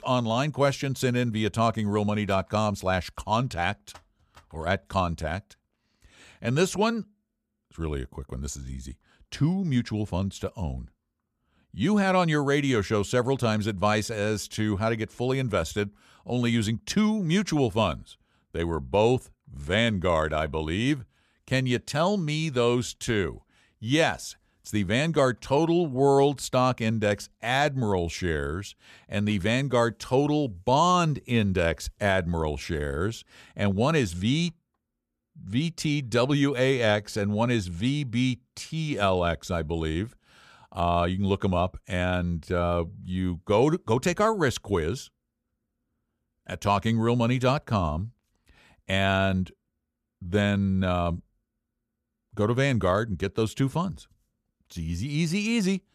online question, send in via talkingrealmoney.com/contact or at contact. And this one is really a quick one. This is easy. Two mutual funds to own. You had on your radio show several times advice as to how to get fully invested only using two mutual funds. They were both Vanguard, I believe. Can you tell me those two? Yes, it's the Vanguard Total World Stock Index Admiral shares and the Vanguard Total Bond Index Admiral shares. And one is v- VTWAX and one is VBTLX, I believe. Uh, you can look them up and uh, you go to, go take our risk quiz at talkingrealmoney.com and then uh, go to Vanguard and get those two funds. It's easy, easy, easy.